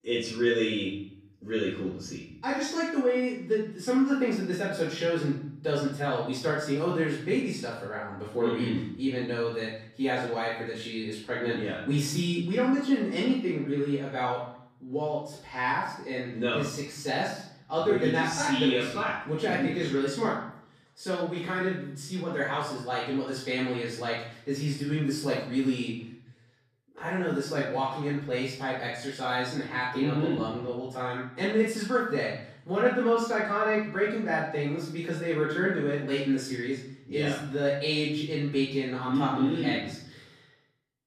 it's really, really cool to see. I just like the way that some of the things that this episode shows and doesn't tell, we start seeing, oh, there's baby stuff around before mm-hmm. we even know that he has a wife or that she is pregnant. Yeah. We see, we don't mention anything really about Walt's past and no. his success other no, than that plaque see that we a see, plaque, which mm-hmm. I think is really smart. So we kind of see what their house is like and what this family is like as he's doing this like really... I don't know this like walking in place type exercise and hacking mm-hmm. up a lung the whole time and it's his birthday one of the most iconic breaking bad things because they return to it late in the series yeah. is the age in bacon on mm-hmm. top of the eggs